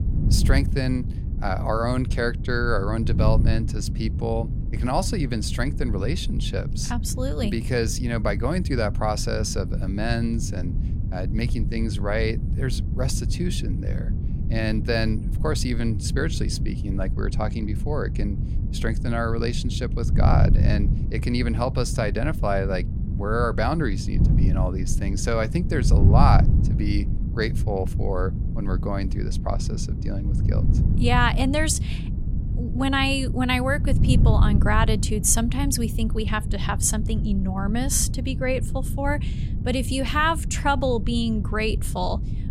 strengthen uh, our own character, our own development as people. It can also even strengthen relationships. Absolutely. Because, you know, by going through that process of amends and uh, making things right, there's restitution there. And then, of course, even spiritually speaking, like we were talking before, it can strengthen our relationship with god and it can even help us to identify like where our boundaries need to be and all these things so i think there's a lot to be grateful for when we're going through this process of dealing with guilt yeah and there's when i when i work with people on gratitude sometimes we think we have to have something enormous to be grateful for but if you have trouble being grateful